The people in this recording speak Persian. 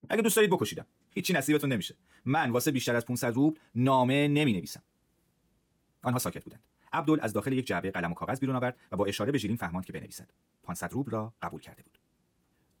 اگه دوست دارید بکشیدم هیچی نصیبتون نمیشه من واسه بیشتر از 500 روبل نامه نمی نویسم. آنها ساکت بودند عبدال از داخل یک جعبه قلم و کاغذ بیرون آورد و با اشاره به ژیلین فهماند که بنویسد. 500 روبل را قبول کرده بود.